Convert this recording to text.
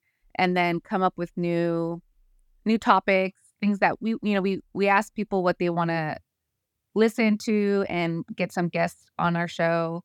and then come up with new new topics things that we you know we, we ask people what they want to listen to and get some guests on our show